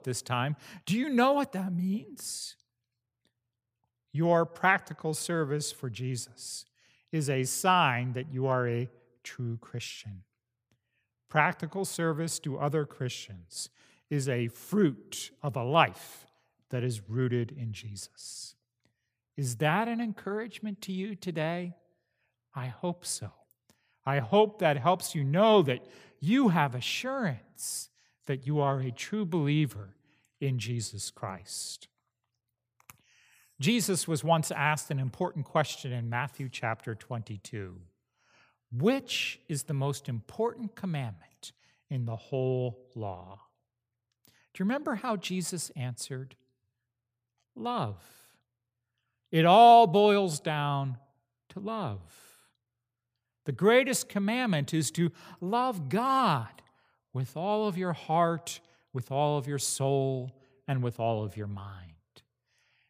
this time do you know what that means your practical service for Jesus is a sign that you are a true Christian practical service to other Christians is a fruit of a life that is rooted in Jesus. Is that an encouragement to you today? I hope so. I hope that helps you know that you have assurance that you are a true believer in Jesus Christ. Jesus was once asked an important question in Matthew chapter 22 Which is the most important commandment in the whole law? Do you remember how Jesus answered, Love. It all boils down to love. The greatest commandment is to love God with all of your heart, with all of your soul, and with all of your mind.